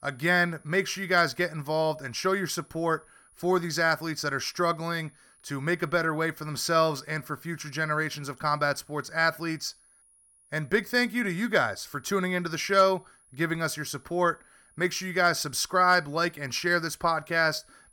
Again, make sure you guys get involved and show your support for these athletes that are struggling to make a better way for themselves and for future generations of combat sports athletes. And big thank you to you guys for tuning into the show. Giving us your support. Make sure you guys subscribe, like, and share this podcast.